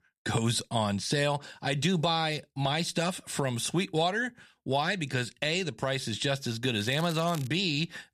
Goes on sale. I do buy my stuff from Sweetwater. Why? Because A, the price is just as good as Amazon. B,